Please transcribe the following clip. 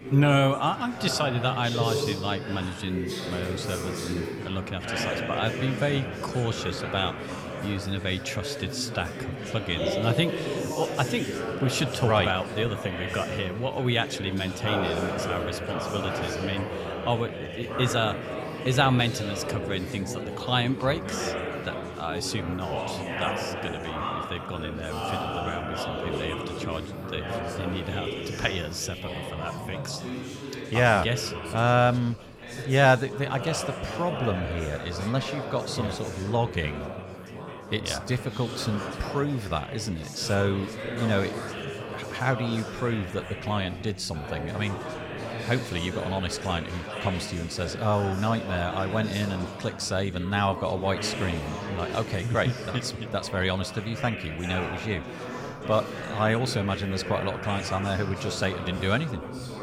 No, I've decided that I largely like managing my own servers and looking after sites, but I've been very cautious about using a very trusted stack of plugins. And I think, I think we should talk right. about the other thing we've got here. What are we actually maintaining, and what's our responsibilities? I mean, are we, is a is our maintenance covering things that the client breaks? That I assume not. That's going to be if they've gone in there and fiddled around with something. They have to charge. They they need to pay us separately for that fix. Yeah, uh, I guess. Um, yeah, the, the, I guess the problem here is unless you've got some yeah. sort of logging, it's yeah. difficult to prove that, isn't it? So you know, how do you prove that the client did something? I mean. Hopefully you've got an honest client who comes to you and says, Oh, nightmare, I went in and click save and now I've got a white screen. You'd be like, Okay, great. That's that's very honest of you. Thank you. We know it was you. But I also imagine there's quite a lot of clients out there who would just say, I didn't do anything.